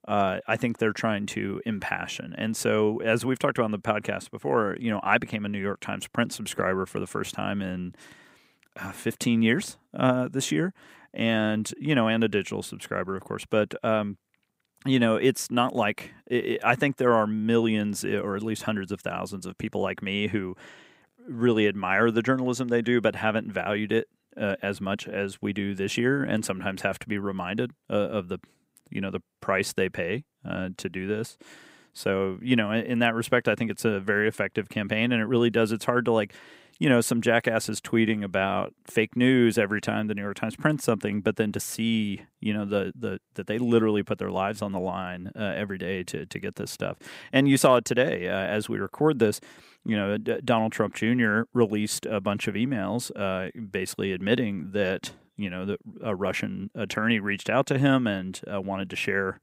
I think they're trying to impassion and so as we've talked about on the podcast before you know I became a New York Times print subscriber for the first time in uh, 15 years uh, this year and you know and a digital subscriber of course but um you know it's not like it, i think there are millions or at least hundreds of thousands of people like me who really admire the journalism they do but haven't valued it uh, as much as we do this year and sometimes have to be reminded uh, of the you know the price they pay uh, to do this so you know in that respect i think it's a very effective campaign and it really does it's hard to like you know, some jackasses tweeting about fake news every time the new york times prints something, but then to see, you know, the, the that they literally put their lives on the line uh, every day to, to get this stuff. and you saw it today, uh, as we record this, you know, D- donald trump jr. released a bunch of emails uh, basically admitting that, you know, that a russian attorney reached out to him and uh, wanted to share